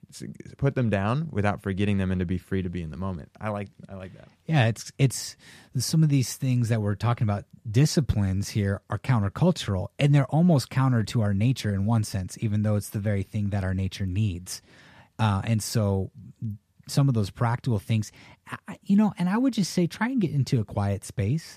Put them down without forgetting them and to be free to be in the moment. I like, I like that. Yeah, it's, it's some of these things that we're talking about, disciplines here are counter cultural and they're almost counter to our nature in one sense, even though it's the very thing that our nature needs. Uh, and so some of those practical things I, you know and i would just say try and get into a quiet space